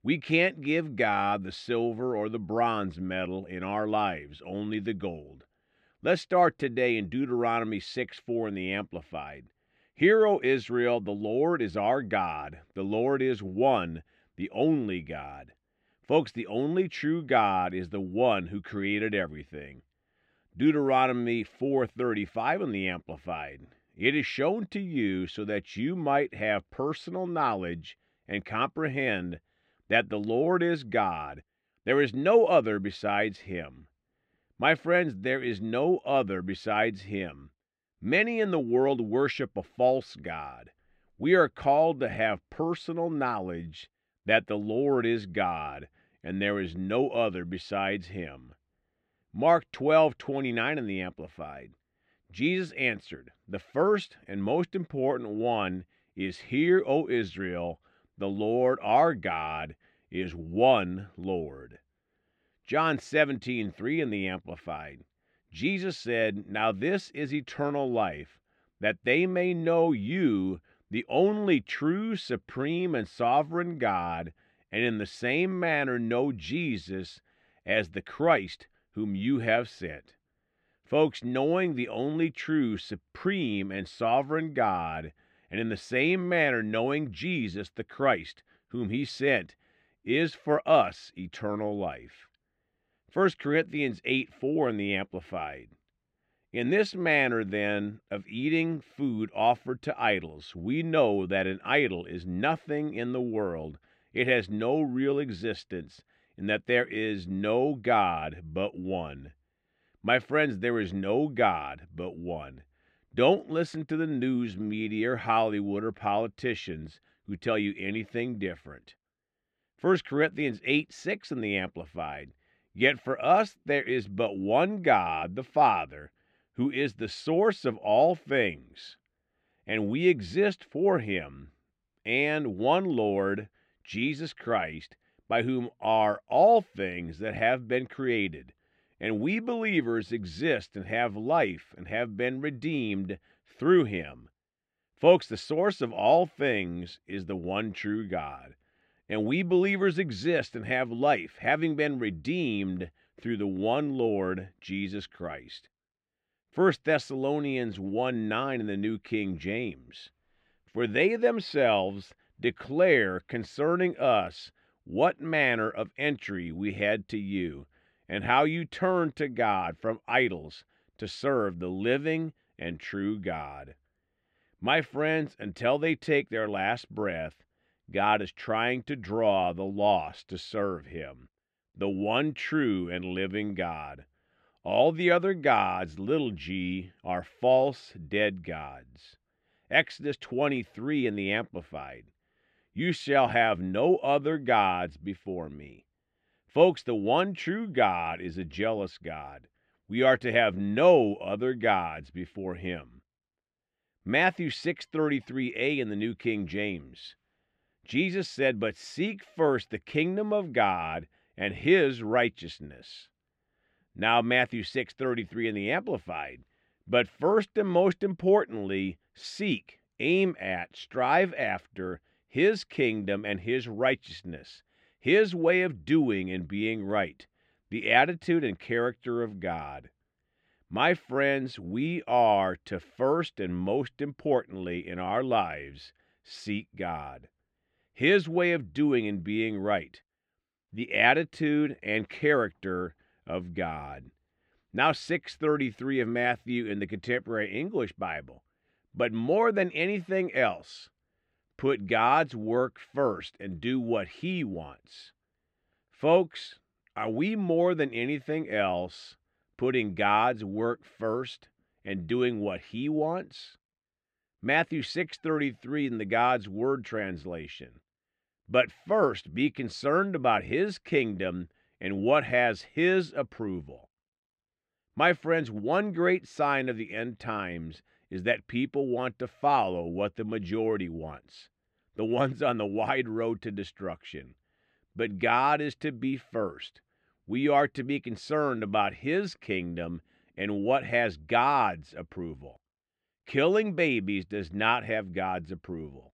we can't give god the silver or the bronze medal in our lives only the gold let's start today in deuteronomy 6 4 in the amplified hear o israel the lord is our god the lord is one the only god. folks the only true god is the one who created everything deuteronomy four thirty five in the amplified it is shown to you so that you might have personal knowledge and comprehend that the lord is god there is no other besides him my friends there is no other besides him many in the world worship a false god we are called to have personal knowledge that the lord is god and there is no other besides him mark 12:29 in the amplified jesus answered the first and most important one is hear o israel the lord our god is one lord john seventeen three in the amplified jesus said now this is eternal life that they may know you the only true supreme and sovereign god and in the same manner know jesus as the christ whom you have sent folks knowing the only true supreme and sovereign god and in the same manner knowing jesus the christ whom he sent is for us eternal life first corinthians eight four in the amplified. in this manner then of eating food offered to idols we know that an idol is nothing in the world it has no real existence and that there is no god but one my friends there is no god but one don't listen to the news media or hollywood or politicians who tell you anything different first corinthians eight six in the amplified. yet for us there is but one god the father who is the source of all things and we exist for him and one lord jesus christ by whom are all things that have been created and we believers exist and have life and have been redeemed through him folks the source of all things is the one true god and we believers exist and have life having been redeemed through the one lord jesus christ. first thessalonians one nine in the new king james for they themselves declare concerning us what manner of entry we had to you. And how you turn to God from idols to serve the living and true God. My friends, until they take their last breath, God is trying to draw the lost to serve Him, the one true and living God. All the other gods, little g, are false dead gods. Exodus 23 in the Amplified You shall have no other gods before me. Folks, the one true God is a jealous God. We are to have no other gods before him. Matthew 6:33A in the New King James. Jesus said, "But seek first the kingdom of God and his righteousness." Now Matthew 6:33 in the Amplified, "But first and most importantly, seek, aim at, strive after his kingdom and his righteousness." His way of doing and being right, the attitude and character of God. My friends, we are to first and most importantly in our lives seek God. His way of doing and being right, the attitude and character of God. Now, 633 of Matthew in the contemporary English Bible, but more than anything else, put God's work first and do what he wants folks are we more than anything else putting God's work first and doing what he wants Matthew 6:33 in the God's Word translation but first be concerned about his kingdom and what has his approval my friends one great sign of the end times is that people want to follow what the majority wants the ones on the wide road to destruction but god is to be first we are to be concerned about his kingdom and what has god's approval killing babies does not have god's approval